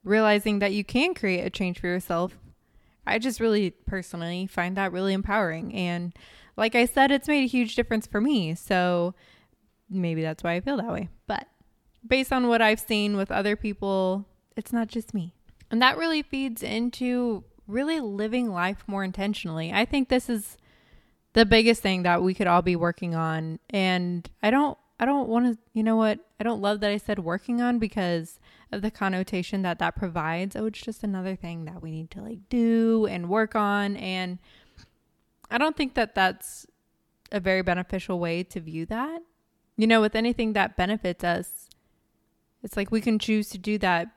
Realizing that you can create a change for yourself, I just really personally find that really empowering. And like I said, it's made a huge difference for me. So maybe that's why I feel that way. But based on what I've seen with other people, it's not just me. And that really feeds into really living life more intentionally. I think this is the biggest thing that we could all be working on. And I don't. I don't want to you know what I don't love that I said working on because of the connotation that that provides. oh it's just another thing that we need to like do and work on, and I don't think that that's a very beneficial way to view that. you know with anything that benefits us, it's like we can choose to do that